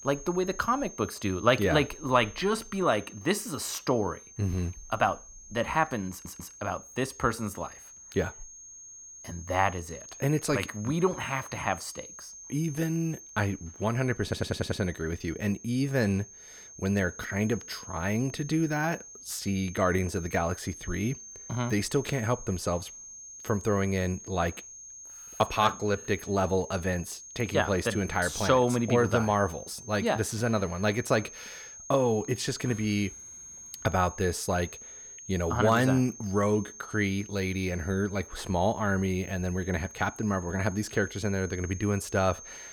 like the way the comic books do. Like, yeah. like, like, just be like, this is a story mm-hmm. about that happens about this person's life. Yeah, and that is it. And it's like, like we don't have to have stakes. Even I 100% agree with you, and even. When they're kind of trying to do that, see Guardians of the Galaxy Three, uh-huh. they still can't help themselves from throwing in like apocalyptic level events taking yeah, place to entire planets, so many people or the die. Marvels. Like yeah. this is another one. Like it's like, oh, it's just going to be about this like you know 100%. one rogue Kree lady and her like small army, and then we're going to have Captain Marvel. We're going to have these characters in there. They're going to be doing stuff.